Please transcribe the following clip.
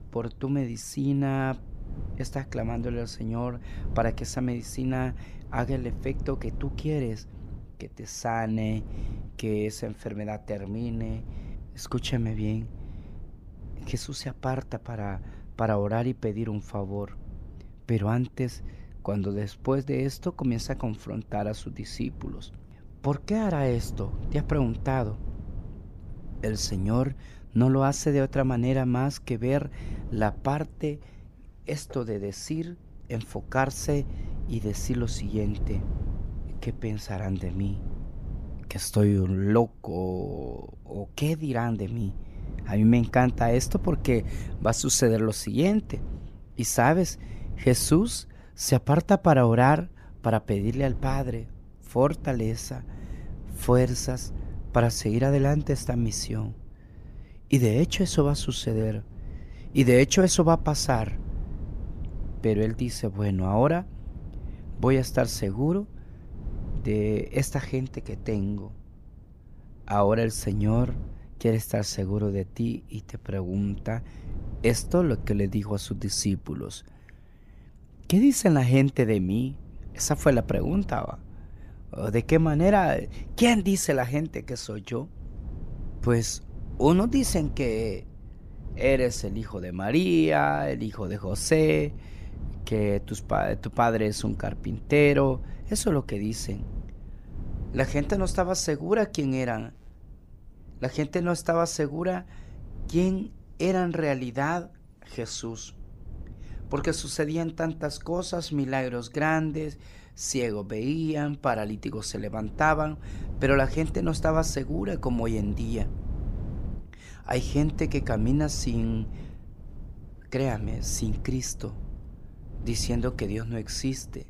por tu medicina, estás clamándole al Señor para que esa medicina haga el efecto que tú quieres, que te sane, que esa enfermedad termine escúchame bien jesús se aparta para para orar y pedir un favor pero antes cuando después de esto comienza a confrontar a sus discípulos por qué hará esto te has preguntado el señor no lo hace de otra manera más que ver la parte esto de decir enfocarse y decir lo siguiente qué pensarán de mí estoy un loco o qué dirán de mí a mí me encanta esto porque va a suceder lo siguiente y sabes jesús se aparta para orar para pedirle al padre fortaleza fuerzas para seguir adelante esta misión y de hecho eso va a suceder y de hecho eso va a pasar pero él dice bueno ahora voy a estar seguro de esta gente que tengo. Ahora el Señor quiere estar seguro de ti y te pregunta esto, lo que le dijo a sus discípulos. ¿Qué dicen la gente de mí? Esa fue la pregunta. ¿De qué manera? ¿Quién dice la gente que soy yo? Pues unos dicen que eres el hijo de María, el hijo de José, que tu, tu padre es un carpintero. Eso es lo que dicen. La gente no estaba segura quién eran. La gente no estaba segura quién era en realidad Jesús. Porque sucedían tantas cosas, milagros grandes. Ciegos veían, paralíticos se levantaban. Pero la gente no estaba segura como hoy en día. Hay gente que camina sin, créame, sin Cristo diciendo que Dios no existe,